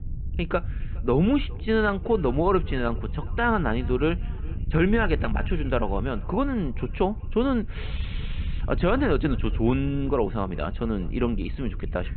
그러니까 너무 쉽지는 않고 너무 어렵지는 않고 적당한 난이도를 절묘하게 딱 맞춰준다고 라 하면 그거는 좋죠. 저는 아, 저한테는 어쨌든 저 좋은 거라고 생각합니다. 저는 이런 게 있으면 좋겠다